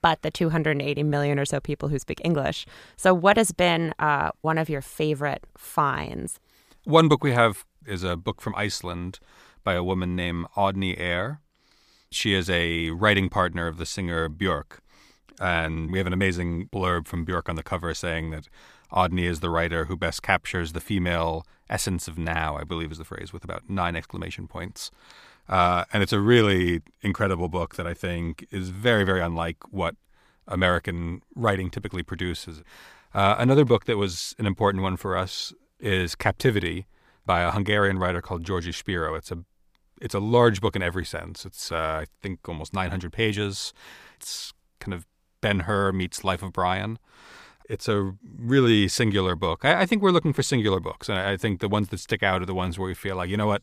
but the two hundred and eighty million or so people who speak English. So what has been uh, one of your favorite finds? One book we have is a book from Iceland by a woman named Audny Eyre. She is a writing partner of the singer Bjork, and we have an amazing blurb from Bjork on the cover saying that Audny is the writer who best captures the female essence of now i believe is the phrase with about nine exclamation points uh, and it's a really incredible book that i think is very very unlike what american writing typically produces uh, another book that was an important one for us is captivity by a hungarian writer called georgi spiro it's a it's a large book in every sense it's uh, i think almost 900 pages it's kind of ben hur meets life of brian it's a really singular book. I, I think we're looking for singular books, and I, I think the ones that stick out are the ones where you feel like, you know what?